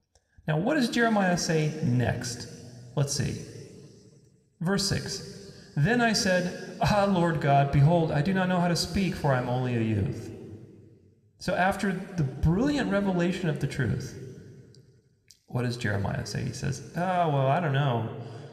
now what does jeremiah say next let's see verse six then i said ah lord god behold i do not know how to speak for i am only a youth so after the brilliant revelation of the truth what does Jeremiah say? He says, Oh, well, I don't know.